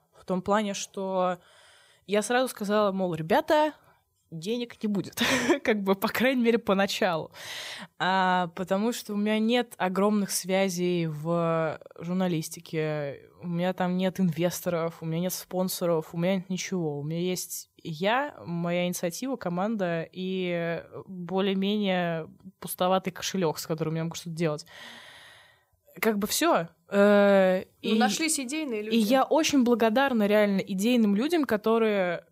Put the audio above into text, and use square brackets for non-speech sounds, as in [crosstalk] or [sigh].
в том плане, что я сразу сказала, мол, ребята, денег не будет, [свы] как бы по крайней мере поначалу. А, потому что у меня нет огромных связей в журналистике, у меня там нет инвесторов, у меня нет спонсоров, у меня нет ничего, у меня есть я, моя инициатива, команда и более-менее пустоватый кошелек, с которым я могу что-то делать. Как бы все. Ну, нашлись идейные люди. И я очень благодарна реально идейным людям, которые,